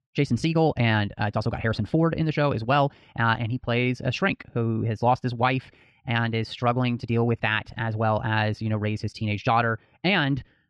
jason siegel and uh, it's also got harrison ford in the show as well uh, and he plays a shrink who has lost his wife and is struggling to deal with that as well as you know raise his teenage daughter and